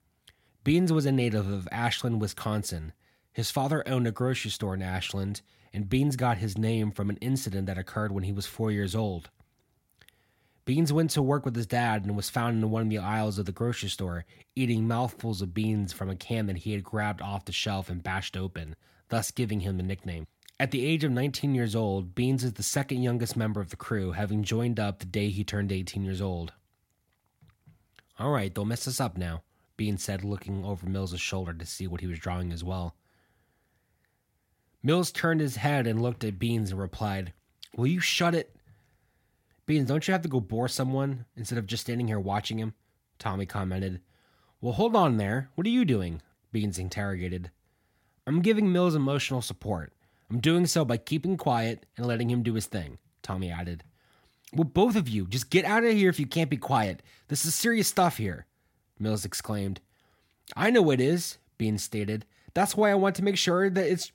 Beans was a native of Ashland, Wisconsin. His father owned a grocery store in Ashland, and Beans got his name from an incident that occurred when he was four years old. Beans went to work with his dad and was found in one of the aisles of the grocery store eating mouthfuls of beans from a can that he had grabbed off the shelf and bashed open, thus giving him the nickname. At the age of 19 years old, Beans is the second youngest member of the crew, having joined up the day he turned 18 years old. All right, they'll mess us up now, Beans said, looking over Mills' shoulder to see what he was drawing as well. Mills turned his head and looked at Beans and replied, Will you shut it? Beans, don't you have to go bore someone instead of just standing here watching him? Tommy commented. Well, hold on there. What are you doing? Beans interrogated. I'm giving Mills emotional support. I'm doing so by keeping quiet and letting him do his thing, Tommy added. Well, both of you, just get out of here if you can't be quiet. This is serious stuff here, Mills exclaimed. I know it is, Bean stated. That's why I want to make sure that it's,